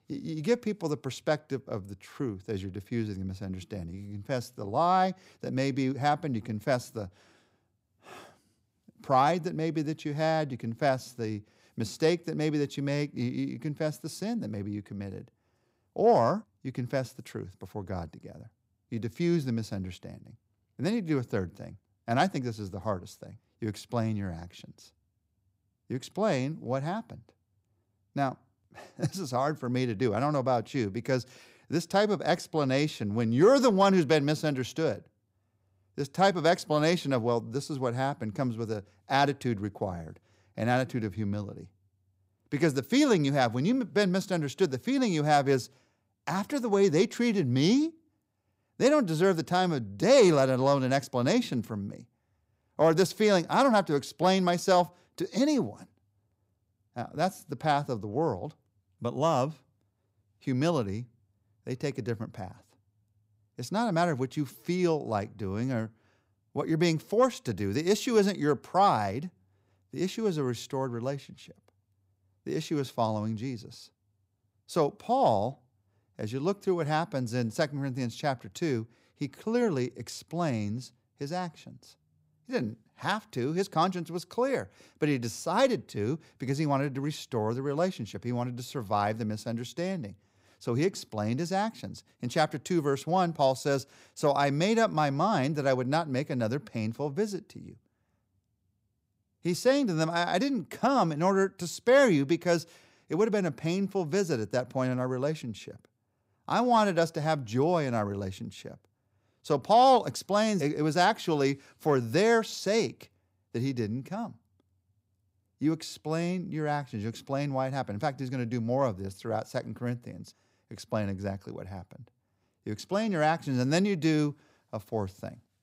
You give people the perspective of the truth as you're diffusing the misunderstanding. You confess the lie that maybe happened. You confess the pride that maybe that you had. You confess the mistake that maybe that you make. You confess the sin that maybe you committed, or you confess the truth before God together. You diffuse the misunderstanding, and then you do a third thing. And I think this is the hardest thing. You explain your actions. You explain what happened. Now. This is hard for me to do. I don't know about you because this type of explanation, when you're the one who's been misunderstood, this type of explanation of, well, this is what happened, comes with an attitude required, an attitude of humility. Because the feeling you have, when you've been misunderstood, the feeling you have is, after the way they treated me, they don't deserve the time of day, let alone an explanation from me. Or this feeling, I don't have to explain myself to anyone. Now, that's the path of the world. But love, humility, they take a different path. It's not a matter of what you feel like doing or what you're being forced to do. The issue isn't your pride, the issue is a restored relationship. The issue is following Jesus. So, Paul, as you look through what happens in 2 Corinthians chapter 2, he clearly explains his actions. He didn't have to. His conscience was clear. But he decided to because he wanted to restore the relationship. He wanted to survive the misunderstanding. So he explained his actions. In chapter 2, verse 1, Paul says, So I made up my mind that I would not make another painful visit to you. He's saying to them, I didn't come in order to spare you because it would have been a painful visit at that point in our relationship. I wanted us to have joy in our relationship. So, Paul explains it was actually for their sake that he didn't come. You explain your actions, you explain why it happened. In fact, he's going to do more of this throughout 2 Corinthians, explain exactly what happened. You explain your actions, and then you do a fourth thing.